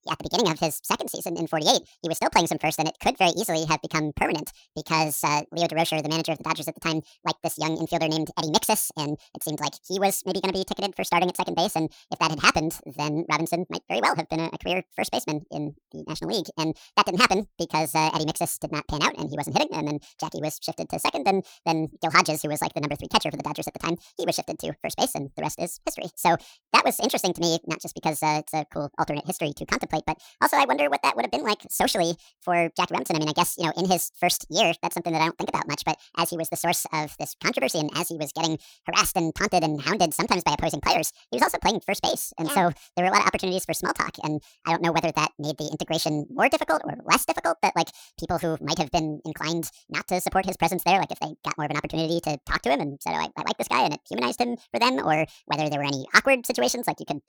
at the beginning of his second season in 48, he was still playing some first, and it could very easily have become permanent. Because uh, Leo DeRocher, the manager of the Dodgers at the time, liked this young infielder named Eddie Mixis. And it seemed like he was maybe going to be ticketed for starting at second base. And if that had happened, then Robinson might very well have been a, a career first baseman in the National League. And that didn't happen. Because uh, Eddie Mixis did not pan out and he wasn't hitting. And then Jackie was shifted to second. And then Gil Hodges, who was like the number three catcher for the Dodgers at the time, he was shifted to first base. And the rest is history. So that was interesting to me, not just because uh, it's a cool alternate history to contemplate, but also I wonder what that would have been like socially for Jackie Robinson. I mean, I guess, you know, in his first year, that's something that I don't think about much, but as he was the source of this controversy and as he was getting harassed and taunted and hounded sometimes by opposing players, he was also playing first base. And yeah. so there were a lot of opportunities for small talk and I don't know whether that made the integration more difficult or less difficult that like people who might have been inclined not to support his presence there like if they got more of an opportunity to talk to him and said oh I, I like this guy and it humanized him for them or whether there were any awkward situations like you could